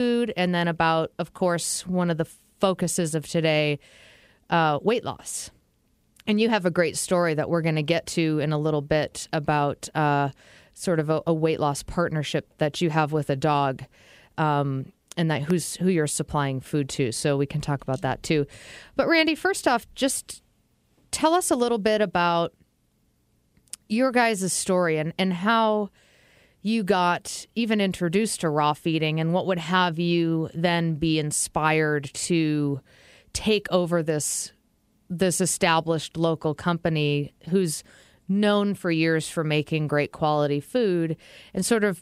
and then about of course one of the focuses of today uh, weight loss and you have a great story that we're going to get to in a little bit about uh, sort of a, a weight loss partnership that you have with a dog um, and that who's who you're supplying food to so we can talk about that too but randy first off just Tell us a little bit about your guys' story and, and how you got even introduced to raw feeding and what would have you then be inspired to take over this this established local company who's known for years for making great quality food and sort of